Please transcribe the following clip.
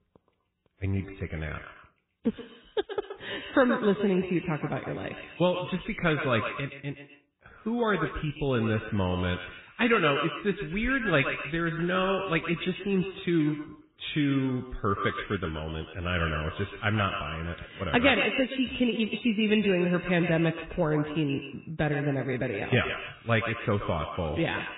I need to take a nap. From listening to you talk about your life. Well, just because like and and who are the people in this moment? I don't know. It's this weird like there's no like it just seems to too perfect for the moment, and I don't know. it's Just I'm not buying it. Whatever. Again, it's like she can. Ev- she's even doing her pandemic quarantine better than everybody else. Yes, like it's so thoughtful. Yeah.